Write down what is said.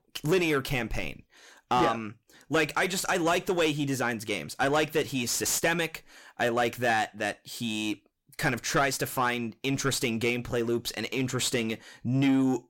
linear campaign. Um yeah like I just I like the way he designs games. I like that he's systemic. I like that that he kind of tries to find interesting gameplay loops and interesting new